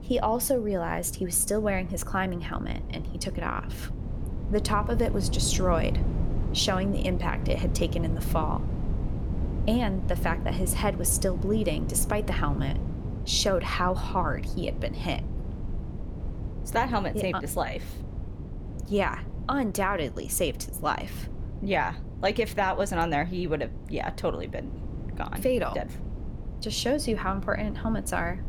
He also realized he was still wearing his climbing helmet and he took it off. The top of it was destroyed, showing the impact it had taken in the fall. And the fact that his head was still bleeding despite the helmet showed how hard he had been hit. So, that helmet it, saved it, his life. Yeah, undoubtedly saved his life. Yeah. Like, if that wasn't on there, he would have, yeah, totally been gone. Fatal. Dead. Just shows you how important helmets are.